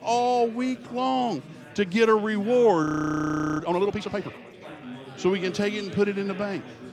all week long to get a reward on a little piece of paper. So we can take it and put it in the bank.